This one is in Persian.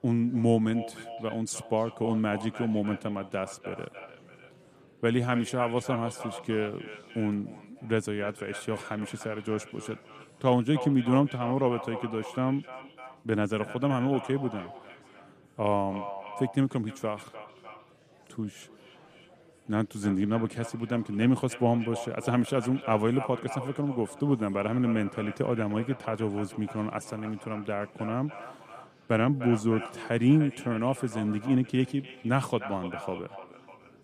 اون مومنت و اون سپارک و اون ماجیک و اون مومنت هم دست بره ولی همیشه حواسم هستش که اون رضایت و اشتیاق همیشه سر جاش باشه تا اونجایی که میدونم تا همه رابط هایی که داشتم به نظر خودم همه اوکی بودن فکر نمی کنم هیچ وقت توش نه تو زندگی نه با کسی بودم که نمیخواست با هم باشه اصلا همیشه از اون اوایل پادکست هم فکر کنم گفته بودم برای همین منتالیت آدمایی که تجاوز میکنن اصلا نمیتونم درک کنم برام بزرگترین ترن آف زندگی اینه که یکی نخواد با بخوابه. من بخوابه